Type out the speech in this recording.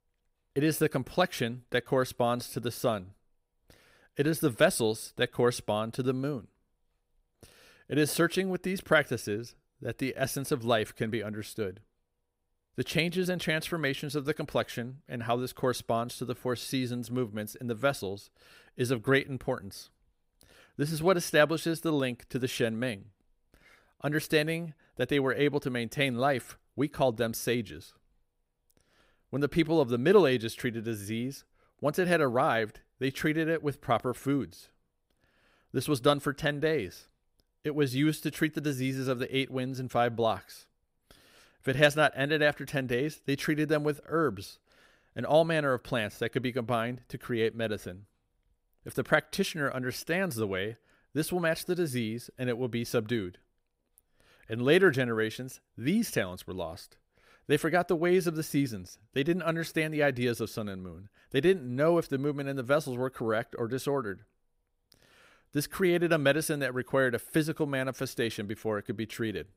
It is the complexion that corresponds to the sun, it is the vessels that correspond to the moon. It is searching with these practices that the essence of life can be understood. The changes and transformations of the complexion and how this corresponds to the four seasons movements in the vessels is of great importance. This is what establishes the link to the Shen Ming. Understanding that they were able to maintain life, we called them sages. When the people of the Middle Ages treated a disease, once it had arrived, they treated it with proper foods. This was done for ten days. It was used to treat the diseases of the eight winds and five blocks. If it has not ended after ten days, they treated them with herbs and all manner of plants that could be combined to create medicine. If the practitioner understands the way, this will match the disease and it will be subdued. In later generations, these talents were lost. They forgot the ways of the seasons. They didn't understand the ideas of sun and moon. They didn't know if the movement in the vessels were correct or disordered. This created a medicine that required a physical manifestation before it could be treated.